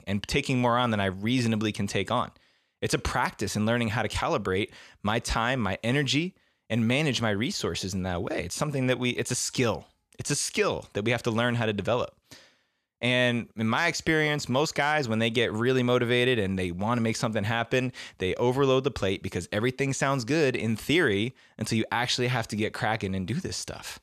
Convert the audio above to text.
and taking more on than I reasonably can take on. It's a practice in learning how to calibrate my time, my energy, and manage my resources in that way. It's something that we, it's a skill. It's a skill that we have to learn how to develop. And in my experience, most guys, when they get really motivated and they want to make something happen, they overload the plate because everything sounds good in theory until you actually have to get cracking and do this stuff.